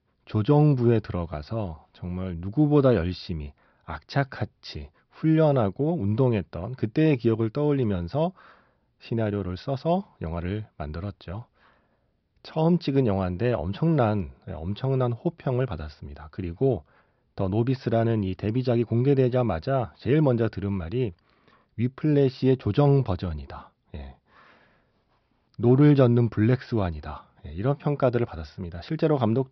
조정부에 들어가서 정말 누구보다 열심히 악착같이 훈련하고 운동했던 그때의 기억을 떠올리면서 시나리오를 써서 영화를 만들었죠. 처음 찍은 영화인데 엄청난 엄청난 호평을 받았습니다. 그리고 더 노비스라는 이 데뷔작이 공개되자마자 제일 먼저 들은 말이 위플래시의 조정 버전이다. 노를 젓는 블랙스완이다. 이런 평가들을 받았습니다. 실제로